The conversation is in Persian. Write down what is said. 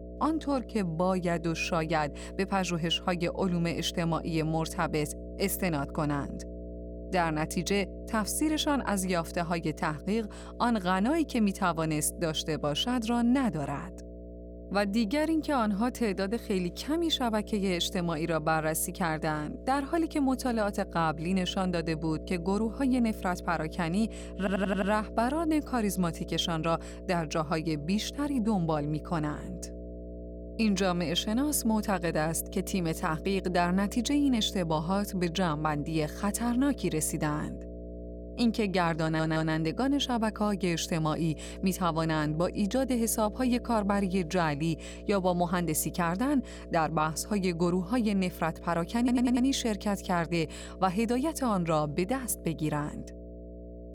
آنطور که باید و شاید به پژوهش‌های های علوم اجتماعی مرتبط استناد کنند. در نتیجه، تفسیرشان از یافته های تحقیق آن غنایی که میتوانست داشته باشد را ندارد. و دیگر اینکه آنها تعداد خیلی کمی شبکه اجتماعی را بررسی کردند در حالی که مطالعات قبلی نشان داده بود که گروه های نفرت پراکنی رهبران کاریزماتیکشان را در جاهای بیشتری دنبال می کنند. این جامعه شناس معتقد است که تیم تحقیق در نتیجه این اشتباهات به جمعبندی خطرناکی رسیدند. اینکه گردانندگان شبکه‌های اجتماعی می توانند با ایجاد حساب کاربری جعلی یا با مهندسی کردن در بحث های گروه های نفرت پراکنی شرکت کرده و هدایت آن را به دست بگیرند.